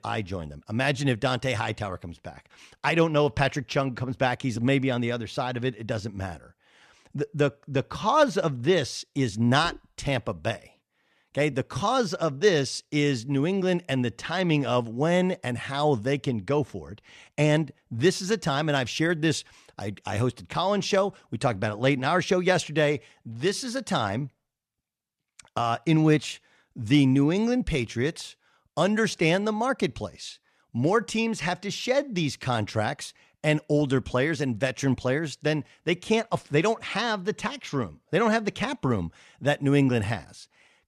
I join them. Imagine if Dante Hightower comes back. I don't know if Patrick Chung comes back. He's maybe on the other side of it. It doesn't matter. The, the, the cause of this is not Tampa Bay okay the cause of this is new england and the timing of when and how they can go for it and this is a time and i've shared this i, I hosted colin's show we talked about it late in our show yesterday this is a time uh, in which the new england patriots understand the marketplace more teams have to shed these contracts and older players and veteran players then they can't they don't have the tax room they don't have the cap room that new england has